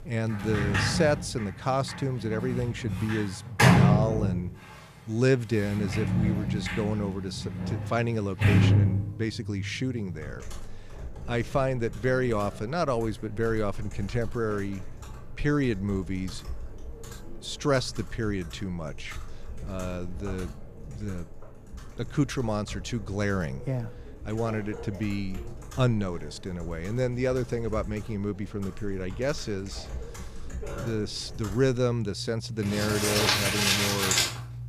And the sets and the costumes and everything should be as banal and lived in as if we were just going over to, to finding a location and basically shooting there. I find that very often, not always, but very often, contemporary period movies stress the period too much. Uh, the the accoutrements are too glaring. Yeah, I wanted it to be unnoticed in a way. And then the other thing about making a movie from the period, I guess, is this, the rhythm, the sense of the narrative, having a more